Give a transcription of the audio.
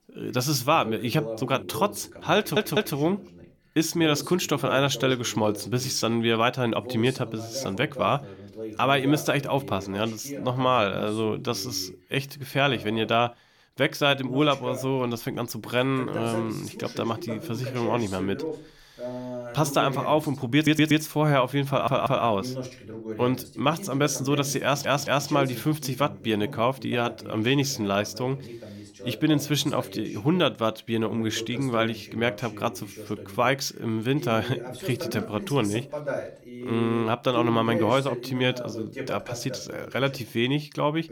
das ist wahr. Ich habe sogar trotz Halterung ist mir das Kunststoff an einer Stelle geschmolzen, bis ich es dann wieder weiterhin optimiert habe, bis es dann weg war. Aber ihr müsst da echt aufpassen, ja. das nochmal. Also, das ist echt gefährlich, wenn ihr da weg seid im Urlaub oder so und das fängt an zu brennen. Ich glaube, da macht die Versicherung auch nicht mehr mit. Passt da einfach auf und probiert es vorher auf jeden Fall aus. Und macht es am besten so, dass ihr erstmal die 50-Watt-Birne kauft, die hat am wenigsten Leistung. Ich bin inzwischen auf die 100 watt birne umgestiegen, weil ich gemerkt habe, gerade so für Quikes im Winter kriegt die Temperatur nicht. Habe dann auch noch mal mein Gehäuse optimiert. Also, da passiert es relativ wenig, glaube ich.